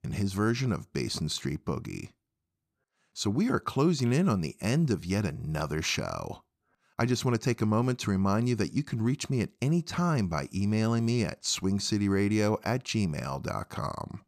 in his version of basin street boogie so we are closing in on the end of yet another show I just want to take a moment to remind you that you can reach me at any time by emailing me at swingcityradio at gmail.com.